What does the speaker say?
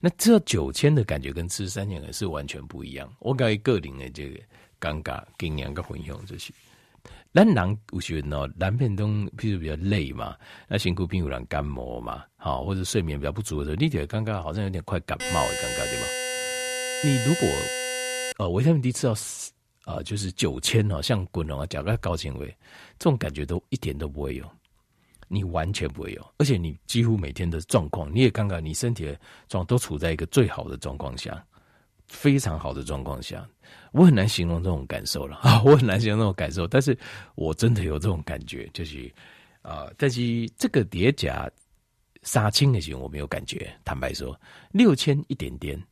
那这九千的感觉跟吃三千的是完全不一样。我感觉个人的这个。尴尬，跟两个混用这些。那、就是、人有些人哦，难变都比如比较累嘛，那辛苦病有人感冒嘛，好，或者睡眠比较不足的时候，你觉得尴尬，好像有点快感冒，也尴尬，对吧？你如果呃维他素 D 吃到呃就是九千哦，像滚龙啊，加个高纤维，这种感觉都一点都不会有，你完全不会有，而且你几乎每天的状况，你也尴尬，你身体的状都处在一个最好的状况下。非常好的状况下，我很难形容这种感受了啊！我很难形容这种感受，但是我真的有这种感觉，就是啊、呃，但是这个叠加杀青也行，我没有感觉。坦白说，六千一点点